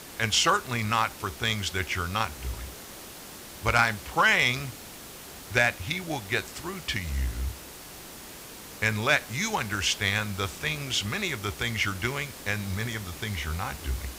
and certainly not for things that you're not doing, but I'm praying that He will get through to you. And let you understand the things, many of the things you're doing and many of the things you're not doing